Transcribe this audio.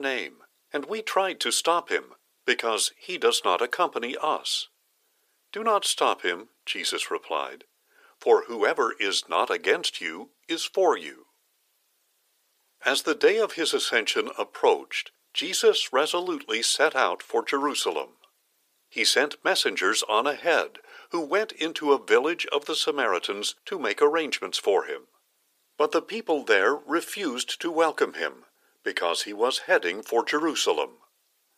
name, and we tried to stop him, because he does not accompany us. Do not stop him, Jesus replied. For whoever is not against you is for you. As the day of his ascension approached, Jesus resolutely set out for Jerusalem. He sent messengers on ahead, who went into a village of the Samaritans to make arrangements for him. But the people there refused to welcome him, because he was heading for Jerusalem.